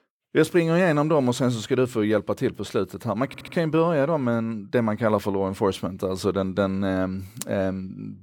Jag springer igenom dem och sen så ska du få hjälpa till på slutet här. Man kan ju börja då med det man kallar för law enforcement, alltså den, den äm, äm,